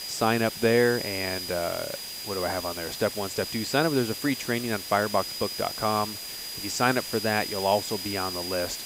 Sign up there and uh, what do I have on there? Step one, step two. Sign up. There's a free training on fireboxbook.com. If you sign up for that, you'll also be on the list